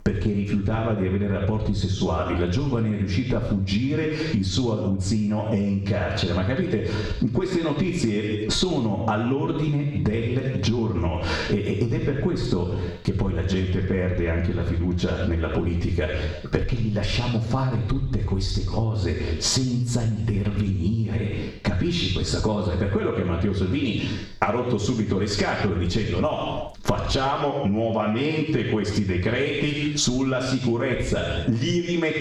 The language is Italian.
perché rifiutava di avere rapporti sessuali. La giovane è riuscita a fuggire, il suo aguzzino è in carcere. Ma capite, in queste notizie sono all'ordine del giorno e, ed è per questo che poi la gente perde anche la fiducia nella politica, perché gli lasciamo fare tutte queste cose senza intervenire. Capisci questa cosa? È per quello che Matteo Salvini ha rotto subito le scatole dicendo no, facciamo nuovamente questi decreti sulla sicurezza, li